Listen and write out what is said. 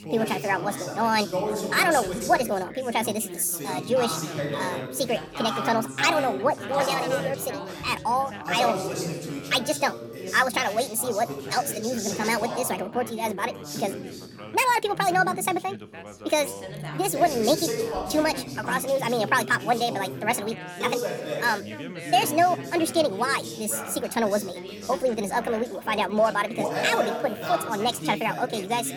people were trying to figure out what's going on i don't know what is going on people were trying to say this is the uh, jewish uh secret connective tunnels. I don't know what's going down in New York City at all. I don't I just don't. I was trying to wait and see what else the news was gonna come out with this so I could report to you guys about it. Because not a lot of people probably know about this type of thing. Because this wouldn't make it too much across the news. I mean it'll probably pop one day but like the rest of the week nothing. Um there's no understanding why this secret tunnel was made hopefully within this upcoming week we'll find out more about it because I will be putting foots on next to try to figure out okay you guys